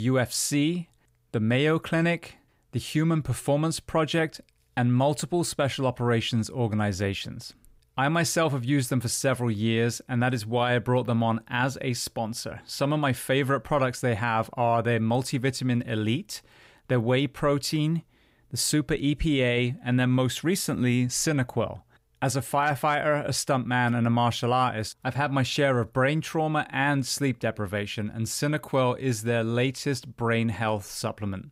UFC, the Mayo Clinic, the Human Performance Project, and multiple special operations organizations. I myself have used them for several years, and that is why I brought them on as a sponsor. Some of my favorite products they have are their Multivitamin Elite, their Whey Protein, the Super EPA, and then most recently, Cinequil. As a firefighter, a stuntman, and a martial artist, I've had my share of brain trauma and sleep deprivation, and Cinequil is their latest brain health supplement.